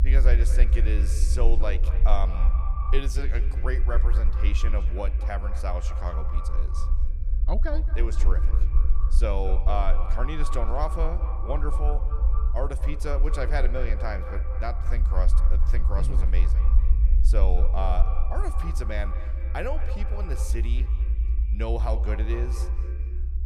Because I just think it is so like um it is a great representation of what tavern style Chicago pizza is. Okay. It was terrific. So, uh, Carnitas Don Rafa, wonderful. Art of Pizza, which I've had a million times, but not the thin crust. The thin crust mm-hmm. was amazing. So, uh, Art of Pizza, man. I know people in the city know how good it is.